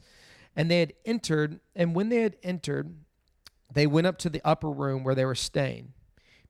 and they had entered and when they had entered they went up to the upper room where they were staying